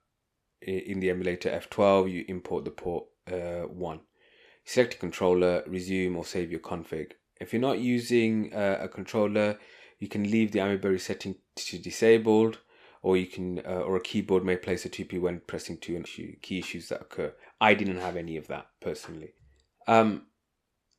uh, in the emulator f12 you import the port uh, 1 select a controller resume or save your config if you're not using uh, a controller you can leave the amiberry setting to disabled or you can uh, or a keyboard may place a tp when pressing two issue, key issues that occur i didn't have any of that personally um,